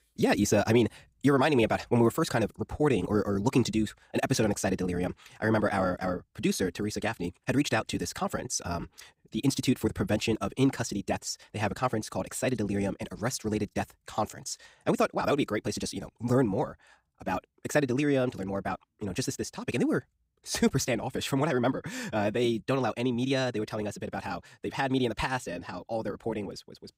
Yeah, Issa. I mean, you're reminding me about when we were first kind of reporting or or looking to do an episode on excited delirium. I remember our our producer Teresa Gaffney had reached out to this conference. Um, the Institute for the Prevention of In Custody Deaths. They have a conference called Excited Delirium and Arrest Related Death Conference. And we thought, wow, that would be a great place to just, you know, learn more about Excited Delirium, to learn more about, you know, just this this topic. And they were Super standoffish, from what I remember, uh, they don't allow any media. They were telling us a bit about how they've had media in the past and how all their reporting was was was